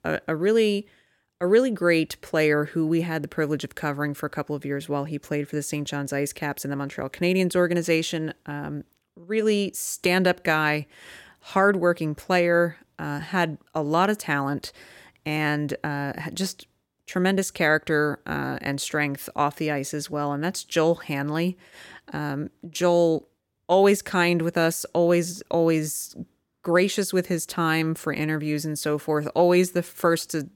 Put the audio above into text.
a, a really a really great player who we had the privilege of covering for a couple of years while he played for the Saint John's Ice Caps in the Montreal Canadiens organization. Um, really stand up guy hard-working player uh, had a lot of talent and uh, had just tremendous character uh, and strength off the ice as well and that's joel hanley um, joel always kind with us always always gracious with his time for interviews and so forth always the first to